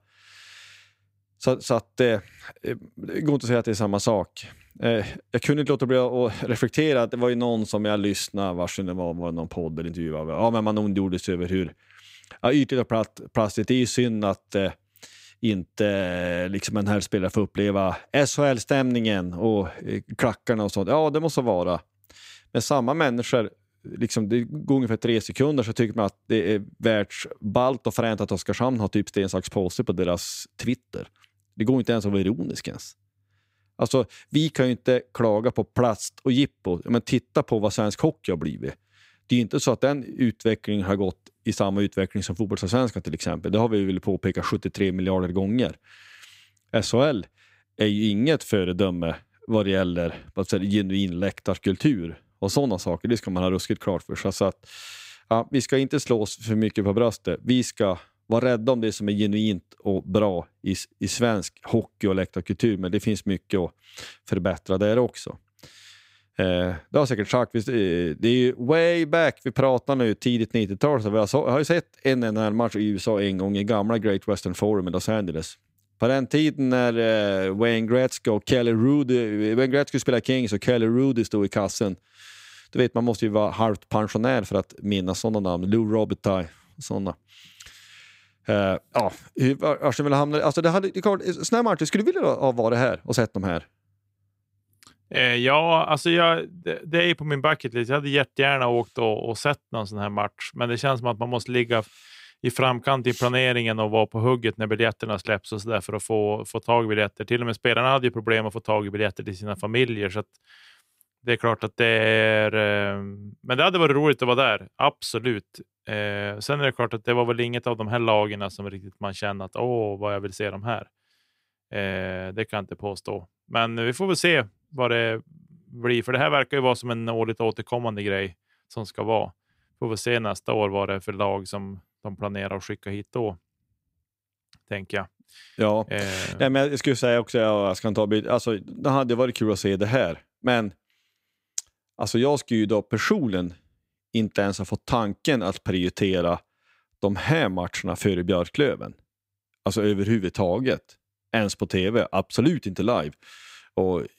Så, så att, eh, Det går inte att säga att det är samma sak. Jag kunde inte låta bli att reflektera, det var ju någon som jag lyssnade det var någon podd eller intervju? Ja, man undgjorde sig över hur ja, ytligt och plastigt, plast, det är ju synd att eh, inte eh, liksom en här spelare får uppleva SHL-stämningen och eh, klackarna och sånt. Ja, det måste vara. Men samma människor, liksom, det går ungefär tre sekunder så tycker man att det är balt och fränt att Oskarshamn har typ sten, på sig på deras Twitter. Det går inte ens att vara ironisk ens. Alltså, Vi kan ju inte klaga på plast och jippo, men Titta på vad svensk hockey har blivit. Det är ju inte så att den utvecklingen har gått i samma utveckling som fotbolls- och svenska till exempel. Det har vi ju påpeka 73 miljarder gånger. SHL är ju inget föredöme vad det gäller vad säger, genuin läktarkultur och sådana saker. Det ska man ha ruskigt klart för sig. Alltså ja, vi ska inte slå oss för mycket på bröstet. Vi ska var rädd om det som är genuint och bra i, i svensk hockey och läktarkultur, men det finns mycket att förbättra där också. Eh, det har säkert vi det är ju way back. Vi pratar nu tidigt 90-tal. Jag har, har ju sett en NNL-match i USA en gång i gamla Great Western Forum i Los Angeles. På den tiden när eh, Wayne Gretzky, Gretzky spelade Kings och Kelly Rudy stod i kassen, då vet man måste ju vara halvt pensionär för att minnas sådana namn. Lou Robertai och sådana. Uh, ja. alltså, det hade sådana här matcher, skulle du vilja då, varit här och sett dem? Här? Uh, ja, alltså jag, det, det är på min bucket list. Jag hade jättegärna åkt och, och sett någon sån här match. Men det känns som att man måste ligga i framkant i planeringen och vara på hugget när biljetterna släpps och så där för att få, få tag i biljetter. Till och med spelarna hade ju problem att få tag i biljetter till sina familjer. Så att, det är klart att det är... Men det hade varit roligt att vara där, absolut. Sen är det klart att det var väl inget av de här lagerna som man kände att, åh, vad jag vill se de här. Det kan jag inte påstå, men vi får väl se vad det blir. För det här verkar ju vara som en årligt återkommande grej, som ska vara. Vi får väl se nästa år vad det är för lag som de planerar att skicka hit då. Tänker jag. Ja. Äh... Ja, men jag skulle säga också, jag ska ha alltså, det hade varit kul att se det här, men Alltså Jag skulle ju då personligen inte ens ha fått tanken att prioritera de här matcherna före Björklöven. Alltså överhuvudtaget. Ens på TV. Absolut inte live. Och